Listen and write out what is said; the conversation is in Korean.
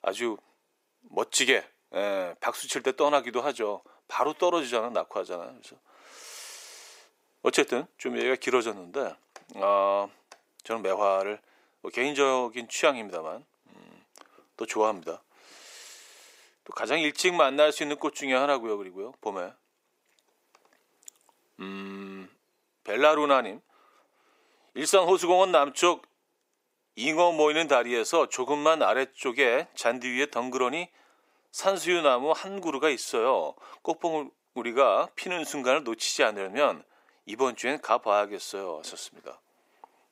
아주 멋지게, 예, 박수 칠때 떠나기도 하죠. 바로 떨어지잖아, 낙화하잖아. 그래서. 어쨌든, 좀 얘가 길어졌는데, 어, 저는 매화를, 뭐 개인적인 취향입니다만, 음, 또 좋아합니다. 또 가장 일찍 만날 수 있는 꽃 중에 하나고요 그리고요, 봄에. 음 벨라루나님 일산 호수공원 남쪽 잉어 모이는 다리에서 조금만 아래쪽에 잔디 위에 덩그러니 산수유 나무 한그루가 있어요 꽃봉우리가 피는 순간을 놓치지 않으려면 이번 주엔 가봐야겠어요